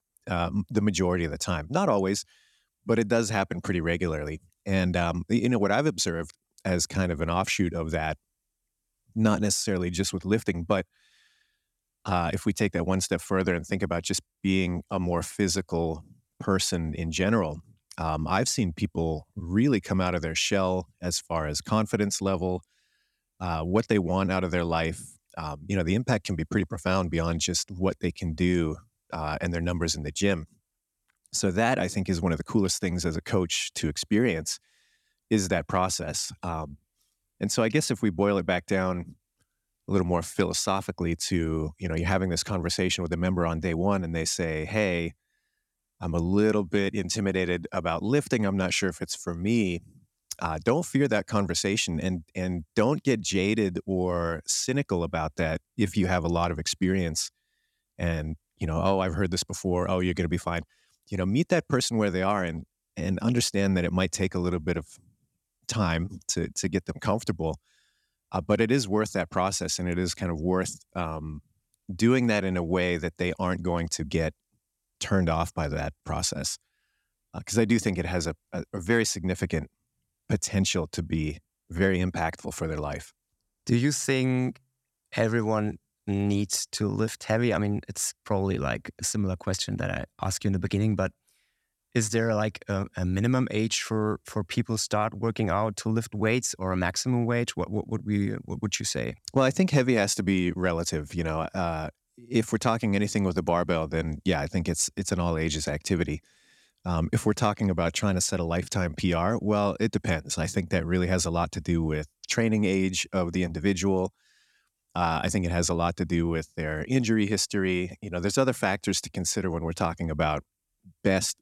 um, the majority of the time. Not always, but it does happen pretty regularly. And, um, you, you know, what I've observed as kind of an offshoot of that, not necessarily just with lifting, but uh, if we take that one step further and think about just being a more physical person in general. Um, I've seen people really come out of their shell as far as confidence level, uh, what they want out of their life. Um, you know, the impact can be pretty profound beyond just what they can do uh, and their numbers in the gym. So, that I think is one of the coolest things as a coach to experience is that process. Um, and so, I guess if we boil it back down a little more philosophically to, you know, you're having this conversation with a member on day one and they say, hey, I'm a little bit intimidated about lifting. I'm not sure if it's for me. Uh, don't fear that conversation, and and don't get jaded or cynical about that. If you have a lot of experience, and you know, oh, I've heard this before. Oh, you're going to be fine. You know, meet that person where they are, and and understand that it might take a little bit of time to to get them comfortable. Uh, but it is worth that process, and it is kind of worth um, doing that in a way that they aren't going to get turned off by that process. Uh, Cause I do think it has a, a, a very significant potential to be very impactful for their life. Do you think everyone needs to lift heavy? I mean, it's probably like a similar question that I asked you in the beginning, but is there like a, a minimum age for, for people start working out to lift weights or a maximum wage? What, what would we, what would you say? Well, I think heavy has to be relative, you know, uh, if we're talking anything with a barbell then yeah i think it's it's an all ages activity um, if we're talking about trying to set a lifetime pr well it depends i think that really has a lot to do with training age of the individual uh, i think it has a lot to do with their injury history you know there's other factors to consider when we're talking about best